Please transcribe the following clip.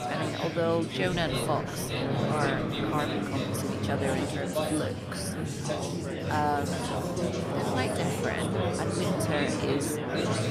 uh, I mean, although Jonah and Fox are carbon copies of each other in terms of looks, um, they're quite different. And Winter is